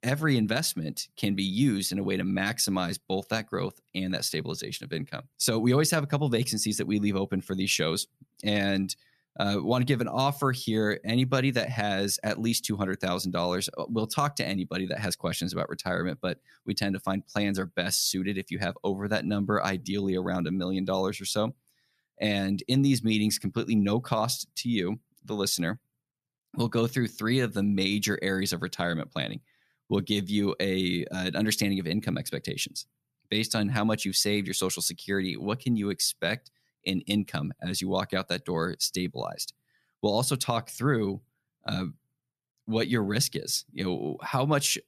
Every investment can be used in a way to maximize both that growth and that stabilization of income. So we always have a couple of vacancies that we leave open for these shows and uh, want to give an offer here, anybody that has at least $200,000, we'll talk to anybody that has questions about retirement, but we tend to find plans are best suited if you have over that number, ideally around a million dollars or so. And in these meetings, completely no cost to you, the listener, we'll go through three of the major areas of retirement planning. We'll give you a, an understanding of income expectations. Based on how much you've saved your social security, what can you expect? in income as you walk out that door stabilized we'll also talk through uh, what your risk is you know how much